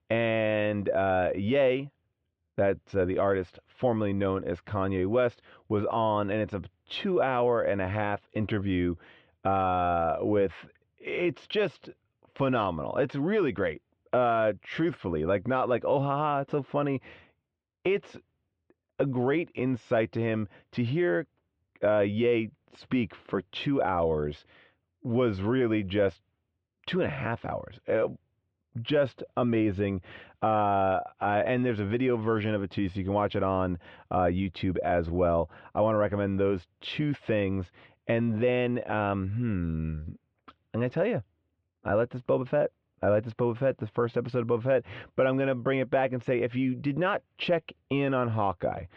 And uh, yay, that's uh, the artist formerly known as Kanye West, was on. And it's a two hour and a half interview uh, with, it's just phenomenal. It's really great uh truthfully like not like oh ha, ha it's so funny it's a great insight to him to hear uh ye speak for two hours was really just two and a half hours it, just amazing uh, uh and there's a video version of it too so you can watch it on uh YouTube as well. I want to recommend those two things and then um hmm I'm gonna tell you I let this Boba Fett I like this Boba Fett, the first episode of Boba Fett, but I'm going to bring it back and say if you did not check in on Hawkeye